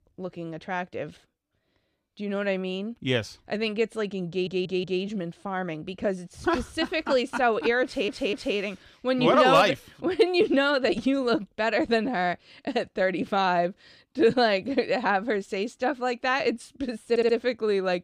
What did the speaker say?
looking attractive. Do you know what I mean? Yes. I think it's like engagement farming because it's specifically so irritating when you what know that, when you know that you look better than her at 35 to like have her say stuff like that. It's specifically